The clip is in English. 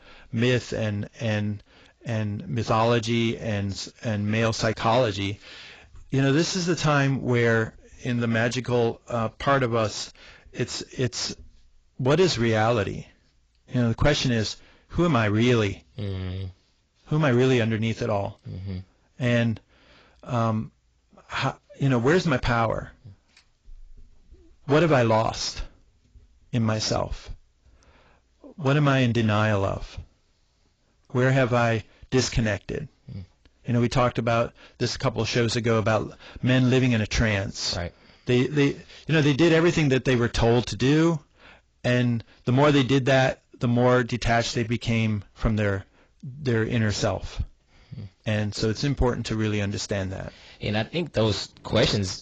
myth and and and mythology and and male psychology, you know, this is the time where. In the magical uh, part of us, it's it's what is reality? You know, the question is, who am I really? Mm-hmm. Who am I really underneath it all? Mm-hmm. And um, how, you know, where's my power? What have I lost in myself? What am I in denial of? Where have I disconnected? you know we talked about this a couple of shows ago about men living in a trance right they they you know they did everything that they were told to do and the more they did that the more detached they became from their their inner self mm-hmm. and so it's important to really understand that and i think those questions